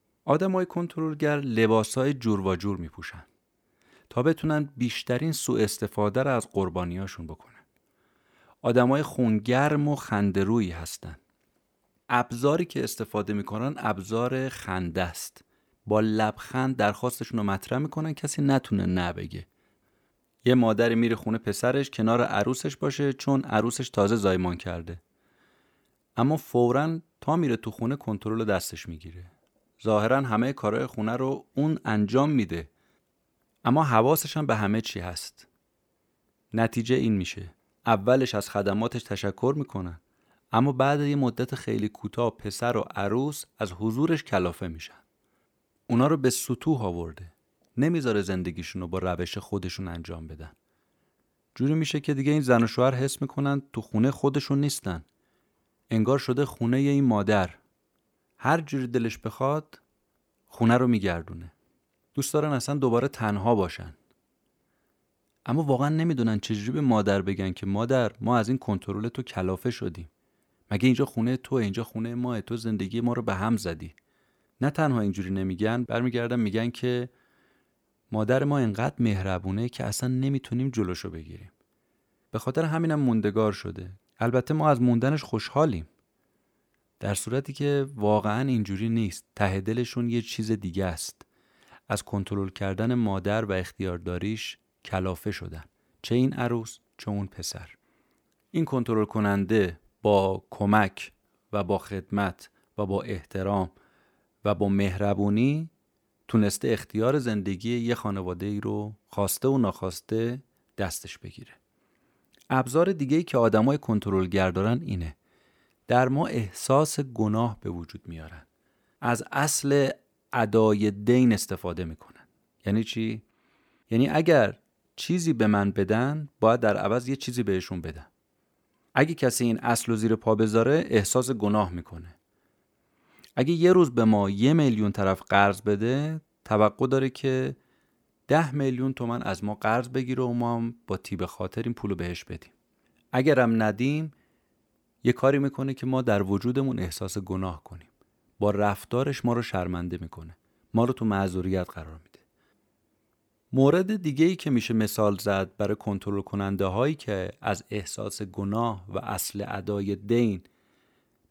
آدمای کنترلگر لباس های لباسای جور و جور میپوشن تا بتونن بیشترین سوء استفاده را از قربانیاشون بکنن آدمای خونگرم و خندرویی هستن ابزاری که استفاده میکنن ابزار خنده است با لبخند درخواستشون رو مطرح میکنن کسی نتونه نبگه یه مادری میره خونه پسرش کنار عروسش باشه چون عروسش تازه زایمان کرده اما فورا تا میره تو خونه کنترل دستش میگیره ظاهرا همه کارهای خونه رو اون انجام میده اما حواسش هم به همه چی هست نتیجه این میشه اولش از خدماتش تشکر میکنن اما بعد یه مدت خیلی کوتاه پسر و عروس از حضورش کلافه میشن اونا رو به سطوح آورده نمیذاره زندگیشون رو با روش خودشون انجام بدن جوری میشه که دیگه این زن و شوهر حس میکنن تو خونه خودشون نیستن انگار شده خونه ی این مادر هر جوری دلش بخواد خونه رو میگردونه دوست دارن اصلا دوباره تنها باشن اما واقعا نمیدونن چجوری به مادر بگن که مادر ما از این کنترل تو کلافه شدیم مگه اینجا خونه تو اینجا خونه ما ای تو زندگی ما رو به هم زدی. نه تنها اینجوری نمیگن برمیگردن میگن که مادر ما اینقدر مهربونه که اصلا نمیتونیم جلوشو بگیریم به خاطر همینم موندگار شده البته ما از موندنش خوشحالیم در صورتی که واقعا اینجوری نیست ته دلشون یه چیز دیگه است از کنترل کردن مادر و اختیارداریش کلافه شدن چه این عروس چه اون پسر این کنترل کننده با کمک و با خدمت و با احترام و با مهربونی تونسته اختیار زندگی یه خانواده ای رو خواسته و نخواسته دستش بگیره. ابزار دیگه ای که آدمای های دارن اینه. در ما احساس گناه به وجود میارن. از اصل ادای دین استفاده میکنن. یعنی چی؟ یعنی اگر چیزی به من بدن باید در عوض یه چیزی بهشون بدن. اگه کسی این اصل و زیر پا بذاره احساس گناه میکنه. اگه یه روز به ما یه میلیون طرف قرض بده توقع داره که ده میلیون تومن از ما قرض بگیره و ما هم با تیب خاطر این پولو بهش بدیم اگرم ندیم یه کاری میکنه که ما در وجودمون احساس گناه کنیم با رفتارش ما رو شرمنده میکنه ما رو تو معذوریت قرار میده مورد دیگه ای که میشه مثال زد برای کنترل کننده هایی که از احساس گناه و اصل ادای دین